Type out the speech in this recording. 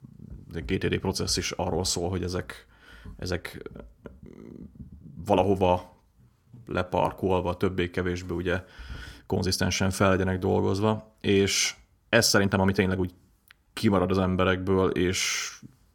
a GTD-procesz is arról szól, hogy ezek ezek valahova leparkolva, többé-kevésbé ugye konzisztensen fel legyenek dolgozva, és ez szerintem, ami tényleg úgy kimarad az emberekből, és